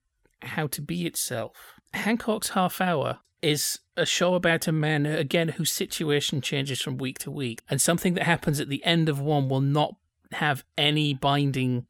how to be itself, Hancock's Half Hour is a show about a man, again, whose situation changes from week to week. And something that happens at the end of one will not have any binding